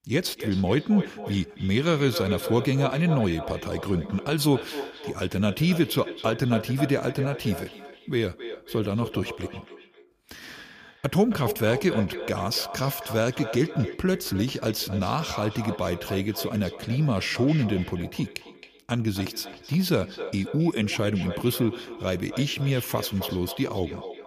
Jetzt will Meuten, wie mehrere seiner Vorgänger, eine neue Partei gründen. Also die Alternative zur Alternative der Alternative. Wer soll da noch durchblicken? Atomkraftwerke und Gaskraftwerke gelten plötzlich als nachhaltige Beiträge zu einer klimaschonenden Politik. Angesichts dieser EU-Entscheidung in Brüssel reibe ich mir fassungslos die Augen.